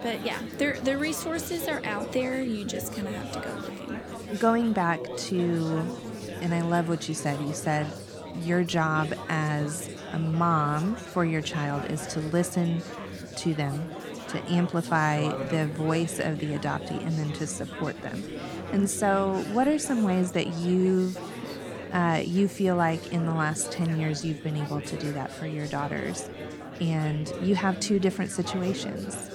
but yeah, the resources are out there. You just kind of have to go looking. Going back to, and I love what you said. You said your job as a mom for your child is to listen to them, to amplify the voice of the adoptee, and then to support them. And so, what are some ways that you've, uh, you feel like in the last 10 years you've been able to do that for your daughters? and you have two different situations